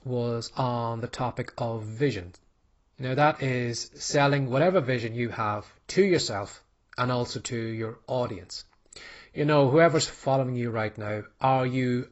was on the topic of vision. Now, that is selling whatever vision you have to yourself and also to your audience. You know, whoever's following you right now, are you